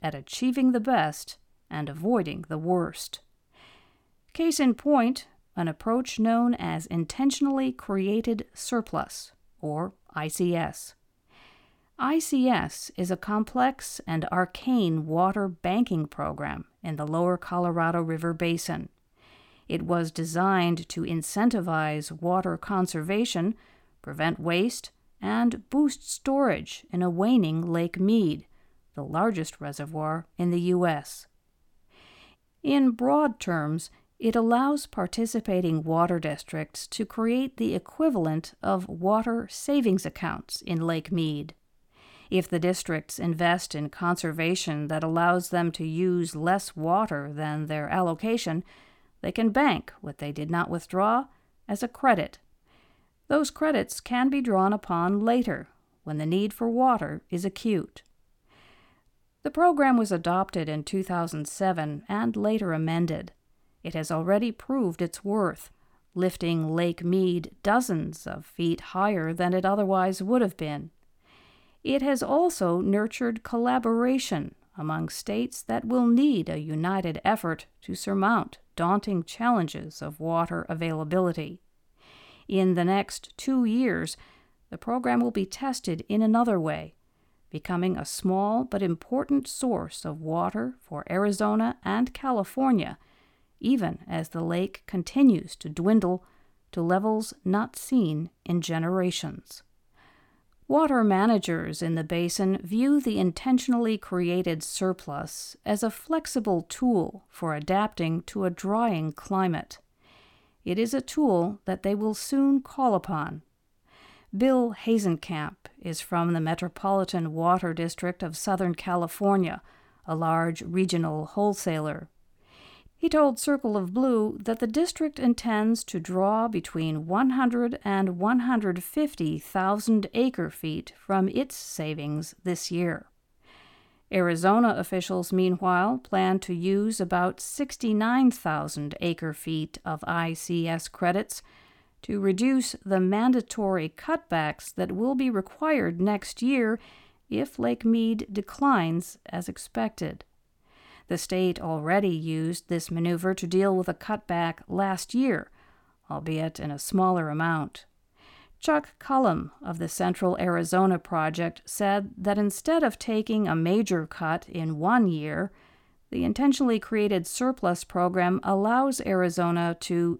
at achieving the best and avoiding the worst. Case in point an approach known as Intentionally Created Surplus, or ICS. ICS is a complex and arcane water banking program in the lower Colorado River basin. It was designed to incentivize water conservation, prevent waste, and boost storage in a waning Lake Mead, the largest reservoir in the U.S. In broad terms, it allows participating water districts to create the equivalent of water savings accounts in Lake Mead. If the districts invest in conservation that allows them to use less water than their allocation, they can bank what they did not withdraw as a credit. Those credits can be drawn upon later, when the need for water is acute. The program was adopted in 2007 and later amended. It has already proved its worth, lifting Lake Mead dozens of feet higher than it otherwise would have been. It has also nurtured collaboration. Among states that will need a united effort to surmount daunting challenges of water availability. In the next two years, the program will be tested in another way, becoming a small but important source of water for Arizona and California, even as the lake continues to dwindle to levels not seen in generations. Water managers in the basin view the intentionally created surplus as a flexible tool for adapting to a drying climate. It is a tool that they will soon call upon. Bill Hazenkamp is from the Metropolitan Water District of Southern California, a large regional wholesaler. He told Circle of Blue that the district intends to draw between 100 and 150,000 acre-feet from its savings this year. Arizona officials meanwhile plan to use about 69,000 acre-feet of ICS credits to reduce the mandatory cutbacks that will be required next year if Lake Mead declines as expected. The state already used this maneuver to deal with a cutback last year, albeit in a smaller amount. Chuck Cullum of the Central Arizona Project said that instead of taking a major cut in one year, the intentionally created surplus program allows Arizona to,